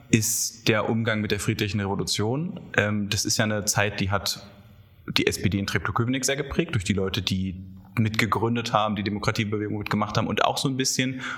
ist der Umgang mit der friedlichen Revolution. Das ist ja eine Zeit, die hat die SPD in treptow köpenick sehr geprägt durch die Leute, die mitgegründet haben, die Demokratiebewegung mitgemacht haben und auch so ein bisschen